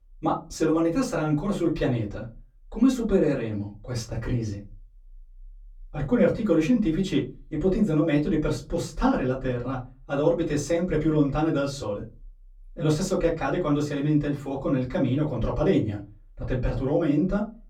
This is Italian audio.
Ma se l'umanità sarà ancora sul pianeta, come supereremo questa crisi? Alcuni articoli scientifici ipotizzano metodi per spostare la Terra ad orbite sempre più lontane dal Sole. È lo stesso che accade quando si alimenta il fuoco nel camino contro palegna. La temperatura aumenta